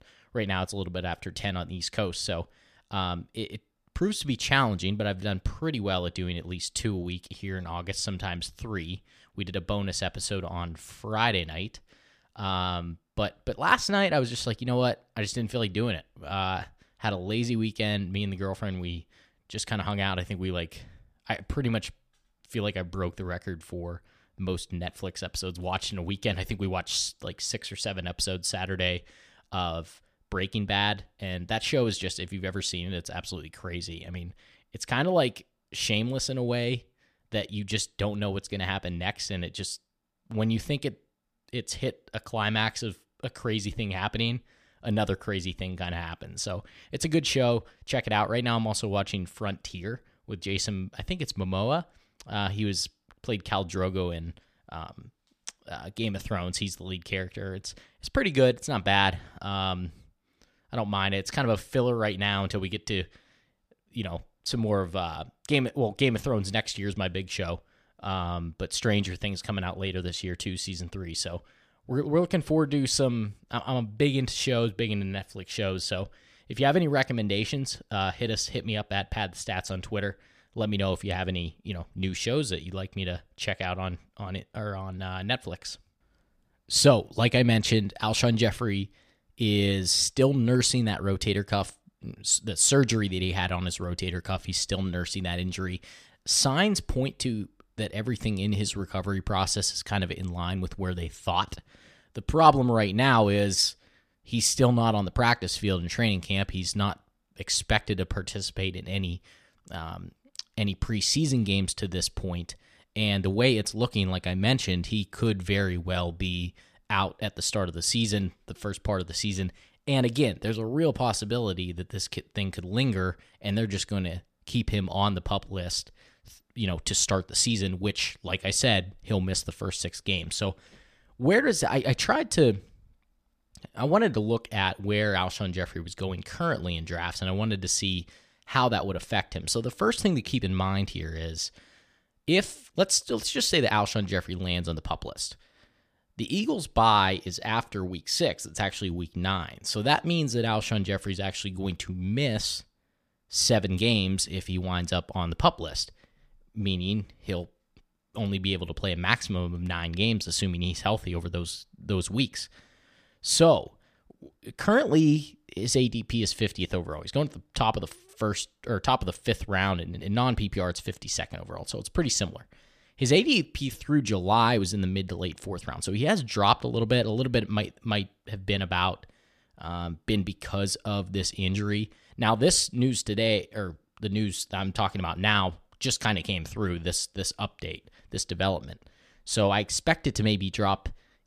right now it's a little bit after ten on the East Coast, so um, it. it Proves to be challenging, but I've done pretty well at doing at least two a week here in August. Sometimes three. We did a bonus episode on Friday night, um, but but last night I was just like, you know what? I just didn't feel like doing it. Uh, had a lazy weekend. Me and the girlfriend we just kind of hung out. I think we like. I pretty much feel like I broke the record for most Netflix episodes watched in a weekend. I think we watched like six or seven episodes Saturday of breaking bad and that show is just if you've ever seen it it's absolutely crazy i mean it's kind of like shameless in a way that you just don't know what's going to happen next and it just when you think it it's hit a climax of a crazy thing happening another crazy thing gonna happen so it's a good show check it out right now i'm also watching frontier with jason i think it's momoa uh, he was played cal drogo in um, uh, game of thrones he's the lead character it's it's pretty good it's not bad um, I don't mind it. It's kind of a filler right now until we get to, you know, some more of uh, game. Of, well, Game of Thrones next year is my big show, um, but Stranger Things coming out later this year too, season three. So we're, we're looking forward to some. I'm a big into shows, big into Netflix shows. So if you have any recommendations, uh, hit us, hit me up at Pad Stats on Twitter. Let me know if you have any, you know, new shows that you'd like me to check out on on it or on uh, Netflix. So, like I mentioned, Alshon Jeffrey is still nursing that rotator cuff the surgery that he had on his rotator cuff. He's still nursing that injury. Signs point to that everything in his recovery process is kind of in line with where they thought. The problem right now is he's still not on the practice field in training camp. He's not expected to participate in any um any preseason games to this point. And the way it's looking like I mentioned, he could very well be. Out at the start of the season, the first part of the season, and again, there's a real possibility that this thing could linger, and they're just going to keep him on the pup list, you know, to start the season. Which, like I said, he'll miss the first six games. So, where does I, I tried to, I wanted to look at where Alshon Jeffrey was going currently in drafts, and I wanted to see how that would affect him. So, the first thing to keep in mind here is if let's let's just say that Alshon Jeffrey lands on the pup list. The Eagles' buy is after Week Six; it's actually Week Nine. So that means that Alshon Jeffrey is actually going to miss seven games if he winds up on the pup list, meaning he'll only be able to play a maximum of nine games, assuming he's healthy over those those weeks. So currently, his ADP is 50th overall. He's going to the top of the first or top of the fifth round and in non-PPR. It's 52nd overall, so it's pretty similar. His ADP through July was in the mid to late fourth round, so he has dropped a little bit. A little bit might might have been about um, been because of this injury. Now, this news today, or the news that I'm talking about now, just kind of came through this this update, this development. So I expect it to maybe drop